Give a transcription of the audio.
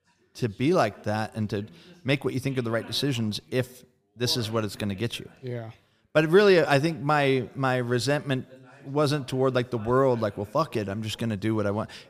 to be like that and to make what you think are the right decisions if this is what it's going to get you? Yeah, but it really, I think my my resentment wasn't toward like the world, like, well, fuck it, I'm just going to do what I want.